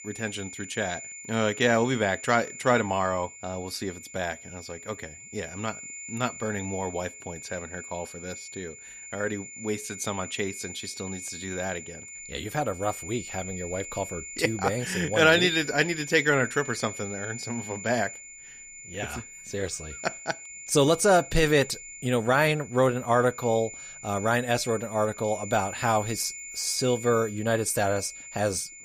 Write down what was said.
retention through chat? And they're like, yeah, we'll be back. Try try tomorrow. Uh, we'll see if it's back. And I was like, okay, yeah, I'm not not burning more wife points having her call for this too i already wasted some on chase and she still needs to do that again yeah you've had a rough week having your wife call for two yeah. banks and, one and i need to i need to take her on a trip or something to earn some of them back yeah it's, seriously so let's uh pivot you know ryan wrote an article uh ryan s wrote an article about how his silver united status has